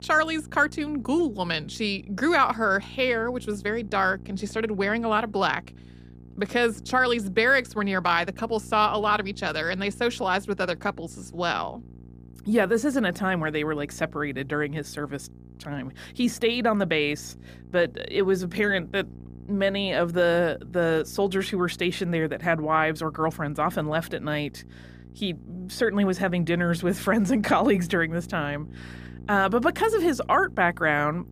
Charlie's cartoon ghoul woman. She grew out her hair, which was very dark, and she started wearing a lot of black. Because Charlie's barracks were nearby, the couple saw a lot of each other and they socialized with other couples as well. Yeah, this isn't a time where they were like separated during his service time. He stayed on the base, but it was apparent that. Many of the, the soldiers who were stationed there that had wives or girlfriends often left at night. He certainly was having dinners with friends and colleagues during this time. Uh, but because of his art background,